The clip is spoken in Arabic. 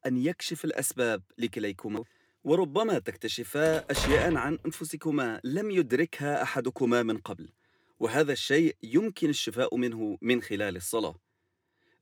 ان يكشف الاسباب لكليكما وربما تكتشفا اشياء عن انفسكما لم يدركها احدكما من قبل وهذا الشيء يمكن الشفاء منه من خلال الصلاه